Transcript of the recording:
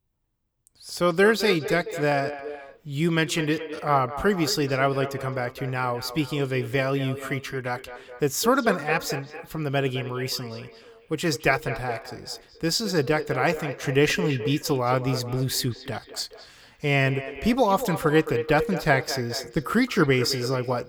So there's a deck that. You mentioned it uh, previously that I would like to come back to now. Speaking of a value creature deck that's sort of been absent from the metagame recently, which is Death and Taxes. This is a deck that I think traditionally beats a lot of these blue soup decks, and people often forget that Death and Taxes, the creature base is like what